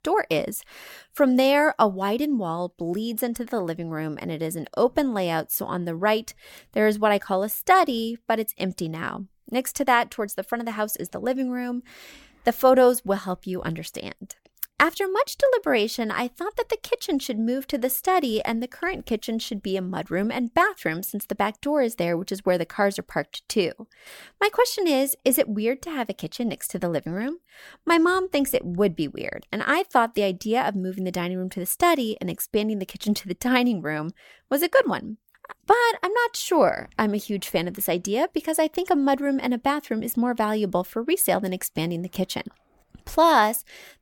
door is. From there, a widened wall bleeds into the living room and it is an open layout. So on the right, there is what I call a study, but it's empty now. Next to that, towards the front of the house, is the living room. The photos will help you understand. After much deliberation, I thought that the kitchen should move to the study and the current kitchen should be a mudroom and bathroom since the back door is there, which is where the cars are parked too. My question is is it weird to have a kitchen next to the living room? My mom thinks it would be weird, and I thought the idea of moving the dining room to the study and expanding the kitchen to the dining room was a good one. But I'm not sure I'm a huge fan of this idea because I think a mudroom and a bathroom is more valuable for resale than expanding the kitchen. Plus,